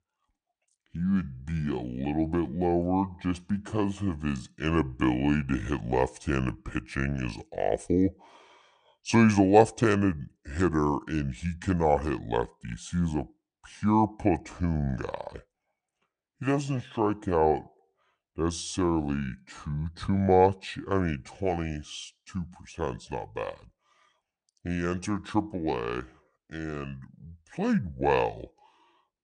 He would be a little bit lower just because of his inability to hit left-handed pitching is awful. So he's a left-handed hitter and he cannot hit lefties. He's a pure platoon guy. He doesn't strike out necessarily too too much. I mean, twenty-two percent is not bad. He entered AAA and played well,